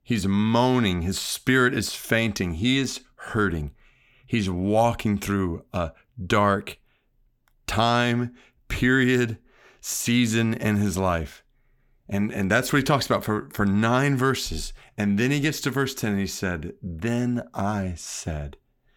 he's moaning his spirit is fainting he is hurting he's walking through a dark time period season in his life and and that's what he talks about for for nine verses and then he gets to verse 10 and he said then i said